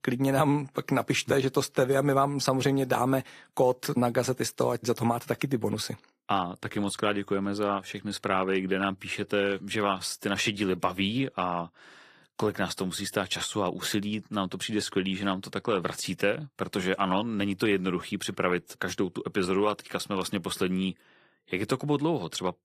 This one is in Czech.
klidně nám pak napište, že to jste vy a my vám samozřejmě dáme kód na gazetisto, ať za to máte taky ty bonusy. A taky moc krát děkujeme za všechny zprávy, kde nám píšete, že vás ty naše díly baví a kolik nás to musí stát času a úsilí. Nám to přijde skvělý, že nám to takhle vracíte, protože ano, není to jednoduchý připravit každou tu epizodu a teďka jsme vlastně poslední jak je to kobo dlouho? Třeba